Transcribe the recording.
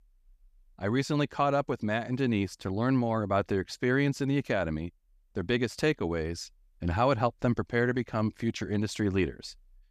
I recently caught up with Matt and Denise to learn more about their experience in the academy, their biggest takeaways, and how it helped them prepare to become future industry leaders.